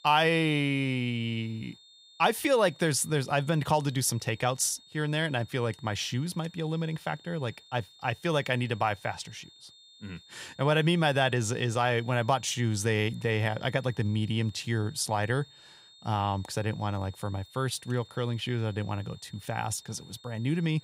I. I feel like there's there's I've been called to do some takeouts here and there, and I feel like my shoes might be a limiting factor. Like I I feel like I need to buy faster shoes, mm-hmm. and what I mean by that is is I when I bought shoes they they had I got like the medium tier slider, Um, because I didn't want to like for my first real curling shoes I didn't want to go too fast because it was brand new to me.